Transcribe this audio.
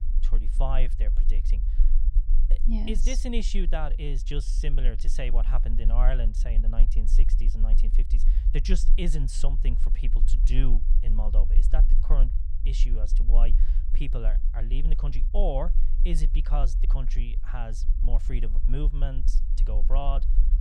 They're predicting yes. is this an issue that is just similar to say what happened in Ireland, say in the 1960s and 1950s? There just isn't something for people to do in Moldova. Is that the current? Issue as to why people are, are leaving the country, or is it because the country has more freedom of movement to go abroad?